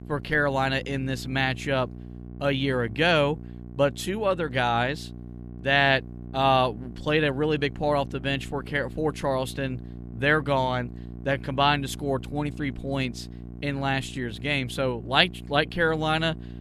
for Carolina in this matchup a year ago. But two other guys that uh, played a really big part off the bench for Car- for Charleston, they're gone that combined to score 23 points in last year's game so like like carolina